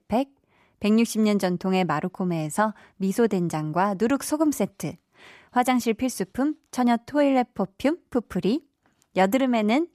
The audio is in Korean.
160년 전통의 마루코메에서 미소된장과 누룩소금 세트 화장실 필수품, 천녀 토일렛 퍼퓸 푸프리, 여드름에는